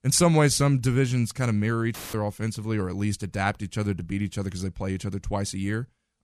in some ways, some divisions kind of mirror each other offensively, or at least adapt each other to beat each other. Cause they play each other twice a year.